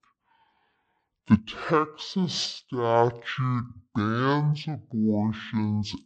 The Texas statute bans abortions